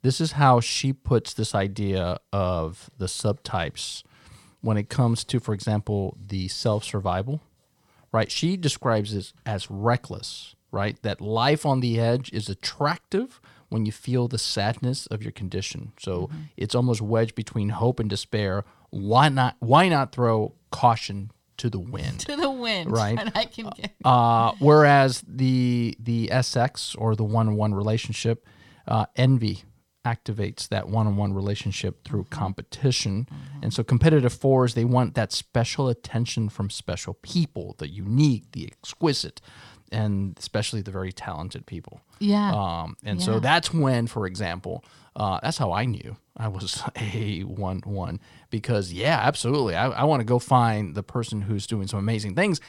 this is how she puts this idea of the subtypes. When it comes to, for example, the self-survival, right? She describes it as reckless, right? That life on the edge is attractive when you feel the sadness of your condition. So mm-hmm. it's almost wedged between hope and despair. Why not? Why not throw caution to the wind? To the wind, right? And I can get. uh, whereas the the SX or the one-on-one relationship, uh, envy activates that one-on-one relationship through mm-hmm. competition mm-hmm. and so competitive fours they want that special attention from special people the unique the exquisite and especially the very talented people yeah um, and yeah. so that's when for example uh, that's how i knew i was a one-one because yeah absolutely i, I want to go find the person who's doing some amazing things